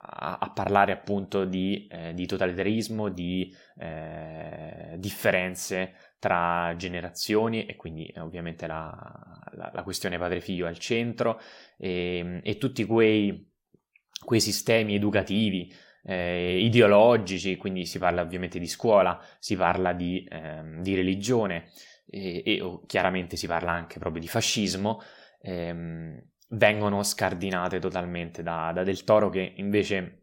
a parlare appunto di, eh, di totalitarismo, di eh, differenze tra generazioni e quindi ovviamente la, la, la questione padre-figlio al centro e, e tutti quei, quei sistemi educativi eh, ideologici, quindi si parla ovviamente di scuola, si parla di, eh, di religione e, e chiaramente si parla anche proprio di fascismo. Ehm, vengono scardinate totalmente da, da del toro che invece